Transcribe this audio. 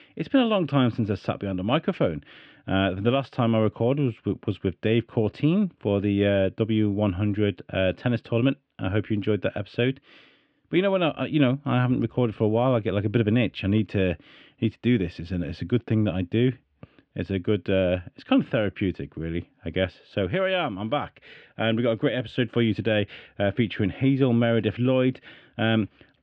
it's been a long time since I sat behind a microphone uh, the last time I recorded was with, was with Dave cortine for the uh, w100 uh, tennis tournament I hope you enjoyed that episode but you know when I you know I haven't recorded for a while I get like a bit of an itch I need to, I need to do this isn't it's a good thing that I do it's a good, uh, it's kind of therapeutic, really, I guess. So here I am, I'm back. And we've got a great episode for you today uh, featuring Hazel Meredith Lloyd. Um,